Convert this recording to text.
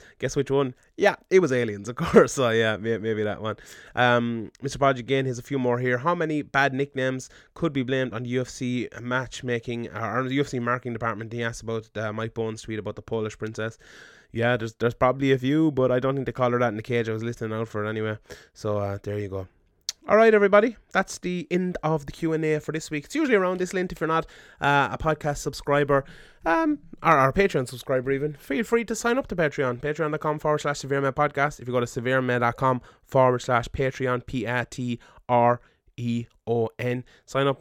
Guess which one? Yeah, it was aliens, of course. So, oh, yeah, maybe that one. Um, Mr. Bodge again has a few more here. How many bad nicknames could be blamed on UFC matchmaking or the UFC marketing department? He asked about uh, Mike Bones' tweet about the Polish princess. Yeah, there's, there's probably a few, but I don't think they call her that in the cage. I was listening out for it anyway. So uh, there you go. All right, everybody, that's the end of the Q and A for this week. It's usually around this lint. If you're not uh, a podcast subscriber, um, or a Patreon subscriber, even feel free to sign up to Patreon. Patreon.com forward slash severe podcast. If you go to severemed.com forward slash Patreon. P A T R e o n sign up